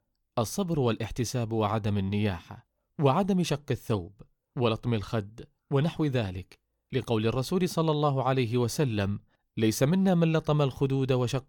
الصبر والاحتساب وعدم النياحة وعدم شق الثوب ولطم الخد ونحو ذلك لقول الرسول صلى الله عليه وسلم ليس منا من لطم الخدود